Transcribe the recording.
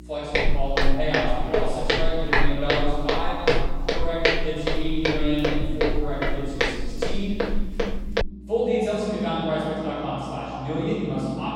flex with the following payouts. If you get all six right, you get a million dollars. Five correct gets you 80 grand, and four correct gets you 16. Full details can be found at pricepicks.com million. You must